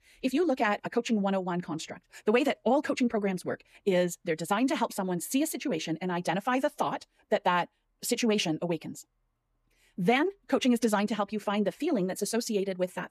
If you look at a coaching 101 construct, the way that all coaching programs work is they're designed to help someone see a situation and identify the thought that that situation awakens. Then coaching is designed to help you find the feeling that's associated with that